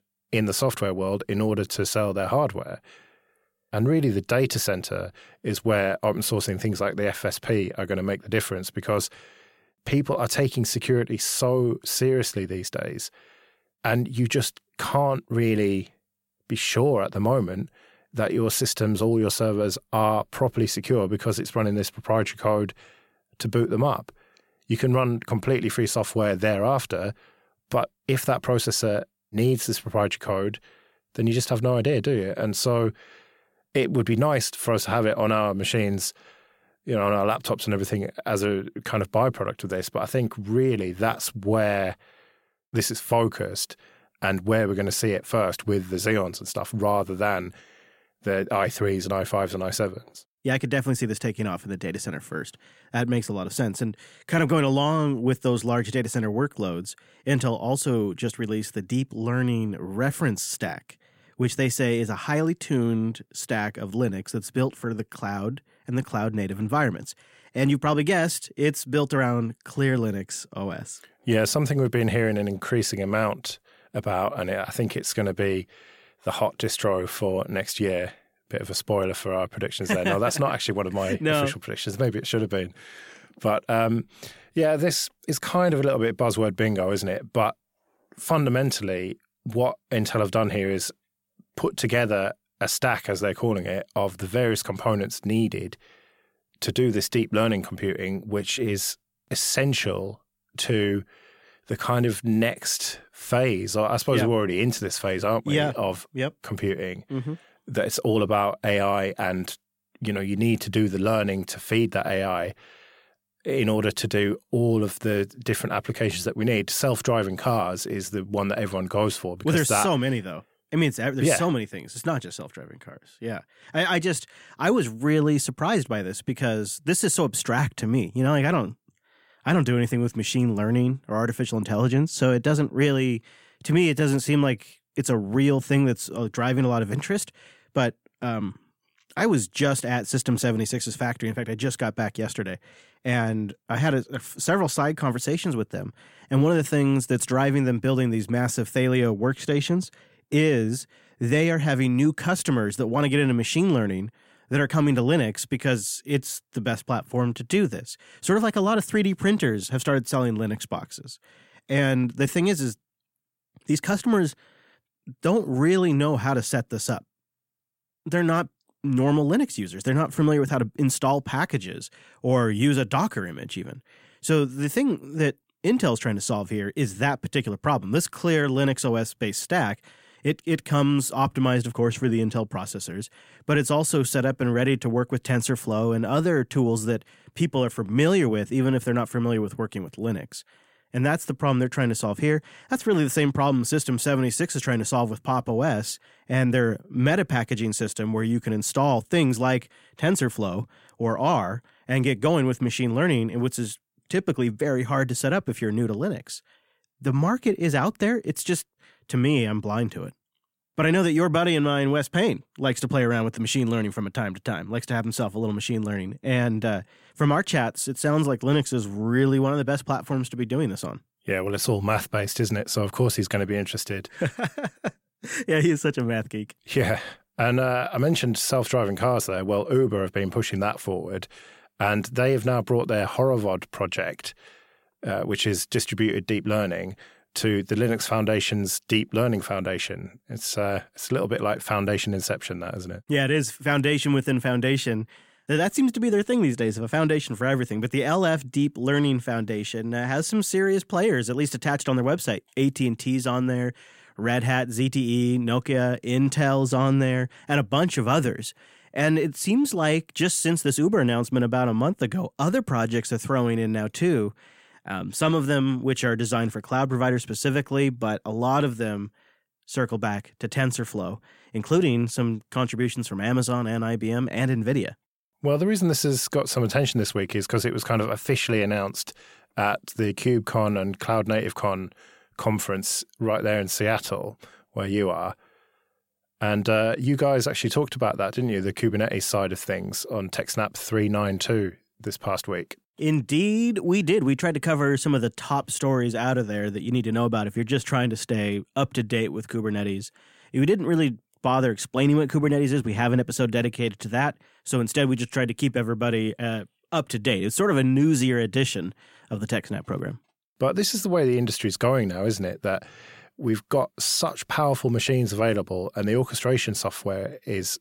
in the software world in order to sell their hardware. And really, the data center is where open sourcing things like the FSP are going to make the difference because people are taking security so seriously these days. And you just can't really be sure at the moment that your systems, all your servers are properly secure because it's running this proprietary code to boot them up. You can run completely free software thereafter. But if that processor needs this proprietary code, then you just have no idea, do you? And so. It would be nice for us to have it on our machines, you know, on our laptops and everything as a kind of byproduct of this. But I think really that's where this is focused and where we're going to see it first with the Xeons and stuff, rather than the I3s and I5s and I7s. Yeah, I could definitely see this taking off in the data center first. That makes a lot of sense. And kind of going along with those large data center workloads, Intel also just released the deep learning reference stack. Which they say is a highly tuned stack of Linux that's built for the cloud and the cloud native environments. And you probably guessed, it's built around clear Linux OS. Yeah, something we've been hearing an increasing amount about. And I think it's going to be the hot distro for next year. Bit of a spoiler for our predictions there. No, that's not actually one of my no. official predictions. Maybe it should have been. But um, yeah, this is kind of a little bit buzzword bingo, isn't it? But fundamentally, what Intel have done here is put together a stack as they're calling it of the various components needed to do this deep learning computing, which is essential to the kind of next phase. I suppose yep. we're already into this phase, aren't we? Yeah. Of yep. computing mm-hmm. that it's all about AI and you know, you need to do the learning to feed that AI in order to do all of the different applications that we need. Self driving cars is the one that everyone goes for because well, there's that, so many though. I mean, it's, there's yeah. so many things. It's not just self-driving cars. Yeah, I, I just I was really surprised by this because this is so abstract to me. You know, like I don't I don't do anything with machine learning or artificial intelligence, so it doesn't really to me it doesn't seem like it's a real thing that's driving a lot of interest. But um, I was just at System 76's factory. In fact, I just got back yesterday, and I had a, a, several side conversations with them. And one of the things that's driving them building these massive Thalia workstations is they are having new customers that want to get into machine learning that are coming to Linux because it's the best platform to do this sort of like a lot of 3D printers have started selling Linux boxes and the thing is is these customers don't really know how to set this up they're not normal Linux users they're not familiar with how to install packages or use a docker image even so the thing that intel's trying to solve here is that particular problem this clear linux os based stack it, it comes optimized, of course, for the Intel processors, but it's also set up and ready to work with TensorFlow and other tools that people are familiar with, even if they're not familiar with working with Linux. And that's the problem they're trying to solve here. That's really the same problem System 76 is trying to solve with Pop! OS and their meta packaging system, where you can install things like TensorFlow or R and get going with machine learning, which is typically very hard to set up if you're new to Linux. The market is out there. It's just to me, I'm blind to it. But I know that your buddy and mine, Wes Payne, likes to play around with the machine learning from a time to time. Likes to have himself a little machine learning. And uh, from our chats, it sounds like Linux is really one of the best platforms to be doing this on. Yeah, well, it's all math based, isn't it? So of course he's going to be interested. yeah, he's such a math geek. Yeah, and uh, I mentioned self-driving cars there. Well, Uber have been pushing that forward, and they have now brought their Horovod project. Uh, which is distributed deep learning to the Linux Foundation's Deep Learning Foundation. It's uh, it's a little bit like Foundation Inception, is isn't it? Yeah, it is Foundation within Foundation. That seems to be their thing these days of a foundation for everything. But the LF Deep Learning Foundation has some serious players at least attached on their website. AT and T's on there, Red Hat, ZTE, Nokia, Intel's on there, and a bunch of others. And it seems like just since this Uber announcement about a month ago, other projects are throwing in now too. Um, some of them, which are designed for cloud providers specifically, but a lot of them circle back to TensorFlow, including some contributions from Amazon and IBM and Nvidia. Well, the reason this has got some attention this week is because it was kind of officially announced at the KubeCon and Cloud NativeCon conference right there in Seattle, where you are, and uh, you guys actually talked about that, didn't you? The Kubernetes side of things on TechSnap three nine two. This past week, indeed, we did. We tried to cover some of the top stories out of there that you need to know about if you're just trying to stay up to date with Kubernetes. We didn't really bother explaining what Kubernetes is. We have an episode dedicated to that, so instead, we just tried to keep everybody uh, up to date. It's sort of a newsier edition of the TechNet program. But this is the way the industry is going now, isn't it? That we've got such powerful machines available, and the orchestration software is